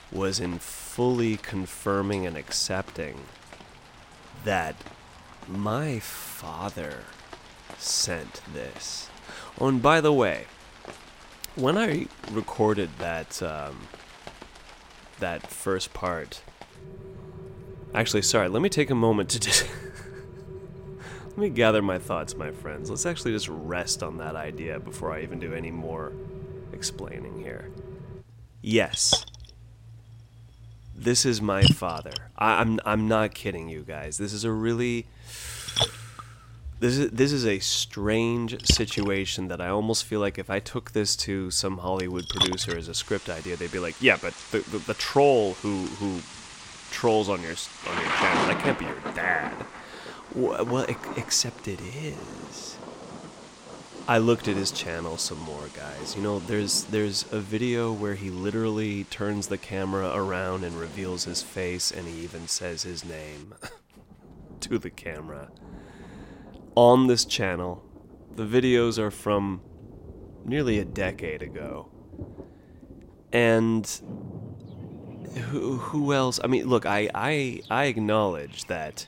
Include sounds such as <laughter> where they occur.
was in fully confirming and accepting that my father sent this. Oh, and by the way, when I recorded that um, that first part, actually, sorry. Let me take a moment to de- <laughs> let me gather my thoughts, my friends. Let's actually just rest on that idea before I even do any more explaining here yes this is my father I, i'm i'm not kidding you guys this is a really this is this is a strange situation that i almost feel like if i took this to some hollywood producer as a script idea they'd be like yeah but the the, the troll who who trolls on your on your channel that can't be your dad well except it is I looked at his channel some more, guys. You know, there's, there's a video where he literally turns the camera around and reveals his face, and he even says his name <laughs> to the camera on this channel. The videos are from nearly a decade ago. And who, who else? I mean, look, I, I, I acknowledge that